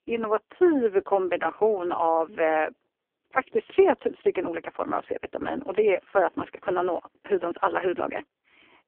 innovativ kombination av eh, faktiskt tre stycken olika former av C-vitamin. och Det är för att man ska kunna nå hudens alla hudlager.